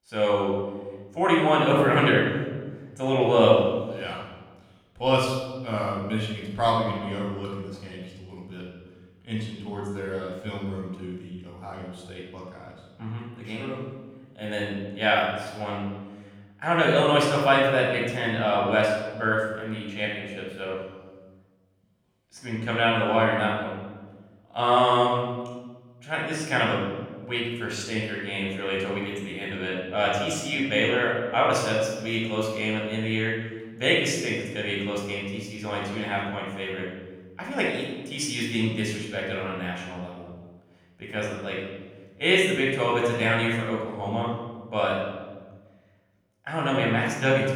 So forty one over under. It's a little low. Yeah. Plus, uh, Michigan's probably gonna be overlooking this game, just a little bit, inching towards their uh, film room to the Ohio State Buckeyes. Mhm. The True. game. And then yeah, this one I don't know, Illinois still fighting for that Big Ten uh, West Berth in the championship, so it's gonna come down to the wire in that one. Um try, this is kind of a week for stinker games, really, until we get to the end of it. Uh, TCU Baylor, I would have said this would be a close game at the end of the year. Vegas thinks it's gonna be a close game. TCU's only two and a half point favorite. I feel like e- TCU's getting disrespected on a national level because of like it's the Big Twelve, it's a down year for Oklahoma, but I don't know, man. Max Duggan's